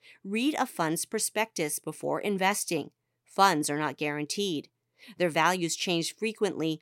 Read a fund's prospectus before investing. Funds are not guaranteed. Their values change frequently,